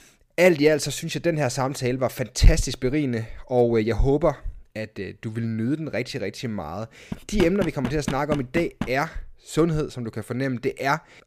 Alt i alt, så synes jeg, at den her samtale var fantastisk berigende, og jeg håber, at øh, du vil nyde den rigtig, rigtig meget. De emner, vi kommer til at snakke om i dag, er sundhed, som du kan fornemme. Det er,